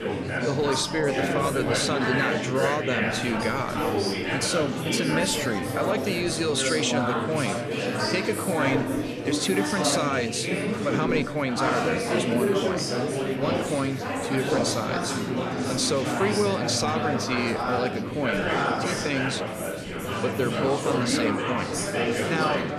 The Holy Spirit, the Father, the Son did not draw them to God. And so it's a mystery. I like to use the illustration of the coin. Take a coin, there's two different sides, but how many coins are there? There's one coin. One coin, two different sides. Hmm. And so free will and sovereignty are like a coin, two things, but they're both on the same coin. Now,